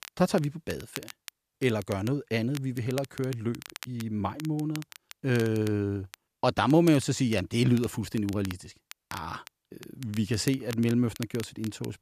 Der tager vi på badeferie. Eller gør noget andet. Vi vil hellere køre et løb i maj måned. Øh, og der må man jo så sige, at det lyder fuldstændig urealistisk. Ah. Vi kan se, at mellemøften har gjort sit indtog i